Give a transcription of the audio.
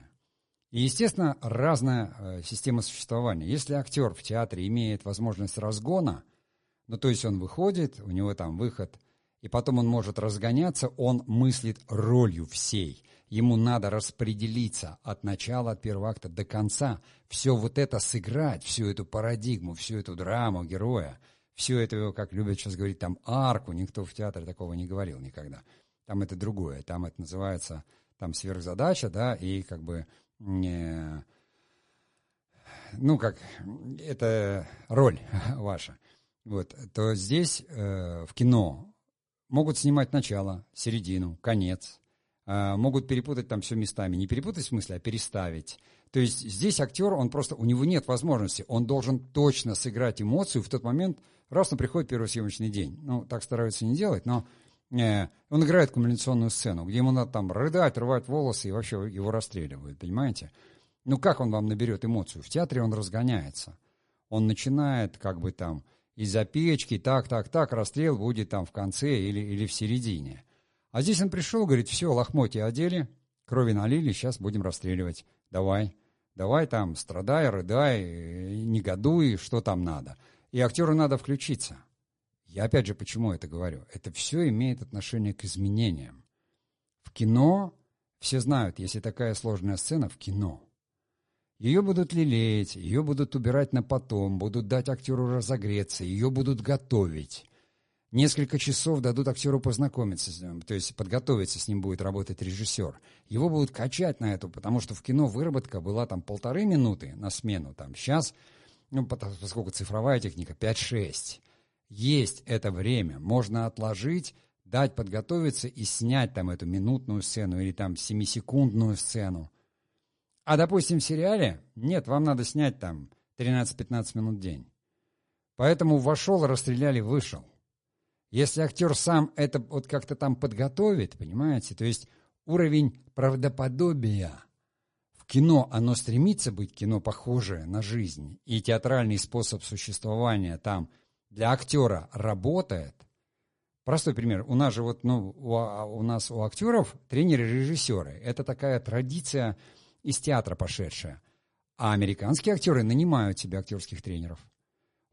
И естественно разная система существования. Если актер в театре имеет возможность разгона, ну, то есть он выходит, у него там выход, и потом он может разгоняться, он мыслит ролью всей ему надо распределиться от начала от первого акта до конца все вот это сыграть всю эту парадигму всю эту драму героя все это как любят сейчас говорить там арку никто в театре такого не говорил никогда там это другое там это называется там сверхзадача да и как бы ну как это роль ваша вот то здесь в кино могут снимать начало середину конец. Могут перепутать там все местами Не перепутать в смысле, а переставить То есть здесь актер, он просто У него нет возможности Он должен точно сыграть эмоцию В тот момент, раз он приходит в первый съемочный день Ну так стараются не делать Но э, он играет кумуляционную сцену Где ему надо там рыдать, рвать волосы И вообще его расстреливают, понимаете Ну как он вам наберет эмоцию В театре он разгоняется Он начинает как бы там Из-за печки, так, так, так Расстрел будет там в конце или, или в середине а здесь он пришел, говорит, все, лохмотья одели, крови налили, сейчас будем расстреливать. Давай, давай там, страдай, рыдай, негодуй, что там надо. И актеру надо включиться. Я опять же, почему это говорю? Это все имеет отношение к изменениям. В кино все знают, если такая сложная сцена, в кино. Ее будут лелеять, ее будут убирать на потом, будут дать актеру разогреться, ее будут готовить. Несколько часов дадут актеру познакомиться с ним, то есть подготовиться с ним будет работать режиссер. Его будут качать на эту, потому что в кино выработка была там полторы минуты на смену, там сейчас, ну, поскольку цифровая техника, 5-6. Есть это время, можно отложить, дать подготовиться и снять там эту минутную сцену или там 7-секундную сцену. А допустим в сериале, нет, вам надо снять там 13-15 минут в день. Поэтому вошел, расстреляли, вышел. Если актер сам это вот как-то там подготовит, понимаете, то есть уровень правдоподобия в кино, оно стремится быть кино похожее на жизнь, и театральный способ существования там для актера работает. Простой пример. У нас же вот, ну, у, у нас у актеров тренеры-режиссеры. Это такая традиция из театра пошедшая. А американские актеры нанимают себе актерских тренеров.